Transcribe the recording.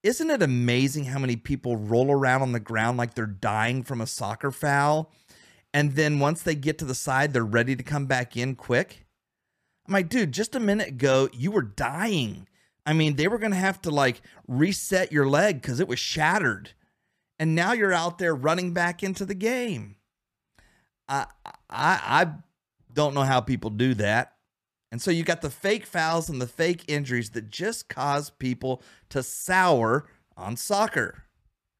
Isn't it amazing how many people roll around on the ground like they're dying from a soccer foul, and then once they get to the side, they're ready to come back in quick? I'm like, dude, just a minute ago, you were dying. I mean, they were gonna have to like reset your leg because it was shattered, and now you're out there running back into the game. I I, I don't know how people do that and so you got the fake fouls and the fake injuries that just cause people to sour on soccer